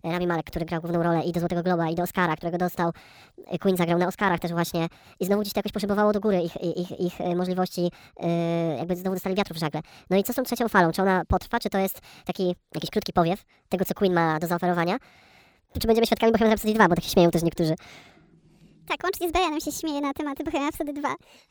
Rami Malek, który grał główną rolę i do Złotego Globa, i do Oscara, którego dostał. Queen zagrał na Oskarach też właśnie i znowu gdzieś to jakoś poszybowało do góry ich, ich, ich, ich możliwości, yy, jakby znowu dostali wiatr w żagle. No i co z tą trzecią falą? Czy ona potrwa? Czy to jest taki jakiś krótki powiew tego, co Queen ma do zaoferowania? Czy będziemy świadkami Bohemia psy 2? Bo tak się śmieją też niektórzy. Tak, łącznie z Bejanem się śmieje na tematy Bohemia wsody 2.